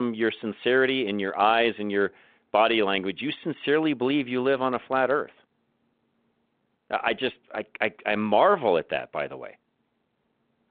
your sincerity in your eyes and your body language, you sincerely believe you live on a flat earth. I just I, I I marvel at that, by the way.